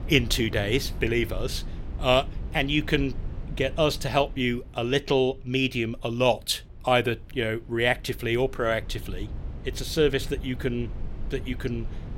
in two days, believe us. Uh, and you can get us to help you a little medium a lot either you know reactively or proactively it's a service that you can that you can